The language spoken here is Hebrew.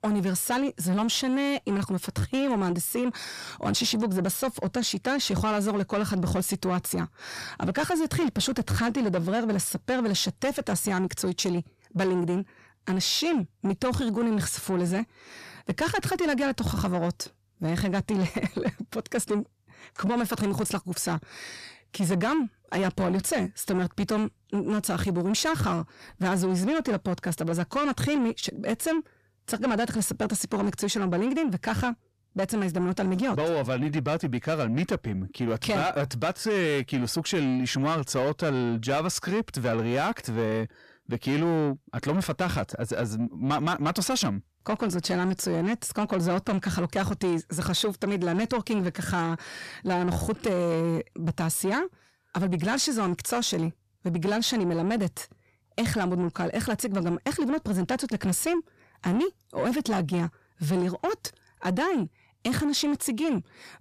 אוניברסלי, זה לא משנה אם אנחנו מפתחים או מהנדסים או אנשי שיווק, זה בסוף אותה שיטה שיכולה לעזור לכל אחד בכל סיטואציה. אבל ככה זה התחיל, פשוט התחלתי לדברר ולספר ולשתף את העשייה המקצועית שלי בלינקדין. אנשים מתוך ארגונים נחשפו לזה, וככה התחלתי להגיע לתוך החברות. ואיך הגעתי לפודקאסטים כמו מפתחים מחוץ לקופסה? כי זה גם היה פועל יוצא, זאת אומרת, פתאום נוצר חיבור עם שחר, ואז הוא הזמין אותי לפודקאסט, אבל זה הכל מתחיל מ... שבעצם צריך גם לדעת איך לספר את הסיפור המקצועי שלנו בלינקדאין, וככה בעצם ההזדמנות על מגיעות. ברור, אבל אני דיברתי בעיקר על מיטאפים. כן. כאילו, את באת, כאילו, סוג של לשמוע הרצאות על ג'אווה סקריפט ועל ר וכאילו, את לא מפתחת, אז, אז מה, מה, מה את עושה שם? קודם כל זאת שאלה מצוינת, אז קודם כל זה עוד פעם ככה לוקח אותי, זה חשוב תמיד לנטוורקינג וככה לנוכחות אה, בתעשייה, אבל בגלל שזה המקצוע שלי, ובגלל שאני מלמדת איך לעמוד מול קהל, איך להציג וגם איך לבנות פרזנטציות לכנסים, אני אוהבת להגיע ולראות עדיין. איך אנשים מציגים?